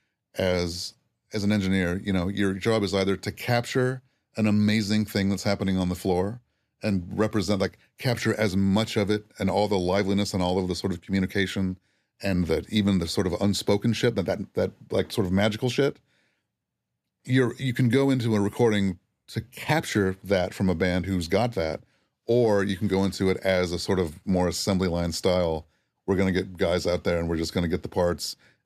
as, as an engineer, you know, your job is either to capture an amazing thing that's happening on the floor and represent, like capture as much of it and all the liveliness and all of the sort of communication. And that even the sort of unspoken shit that, that, that like sort of magical shit, you're, you can go into a recording. To capture that from a band who's got that, or you can go into it as a sort of more assembly line style. We're going to get guys out there and we're just going to get the parts